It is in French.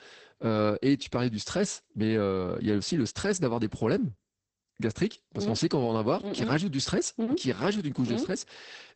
Euh, et tu parlais du stress, mais euh, il y a aussi le stress d'avoir des problèmes. Gastrique, parce qu'on mmh. sait qu'on va en avoir, mmh. qui rajoute du stress, mmh. qui rajoute une couche mmh. de stress.